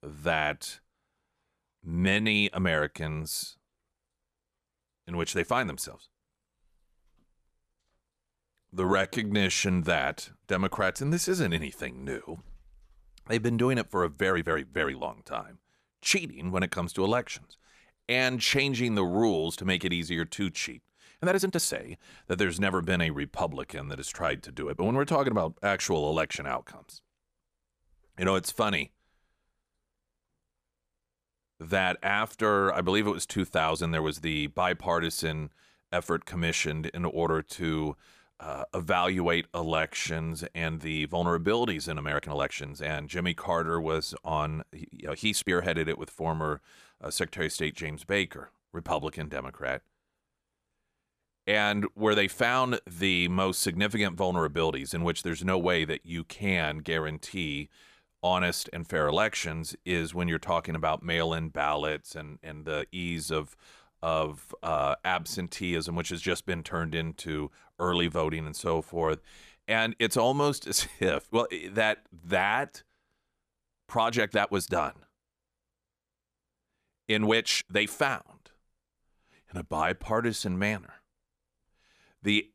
that many americans in which they find themselves the recognition that democrats and this isn't anything new they've been doing it for a very very very long time cheating when it comes to elections and changing the rules to make it easier to cheat and that isn't to say that there's never been a Republican that has tried to do it. But when we're talking about actual election outcomes, you know, it's funny that after, I believe it was 2000, there was the bipartisan effort commissioned in order to uh, evaluate elections and the vulnerabilities in American elections. And Jimmy Carter was on, you know, he spearheaded it with former uh, Secretary of State James Baker, Republican Democrat. And where they found the most significant vulnerabilities, in which there's no way that you can guarantee honest and fair elections, is when you're talking about mail-in ballots and, and the ease of of uh, absenteeism, which has just been turned into early voting and so forth. And it's almost as if, well, that that project that was done, in which they found. A bipartisan manner. The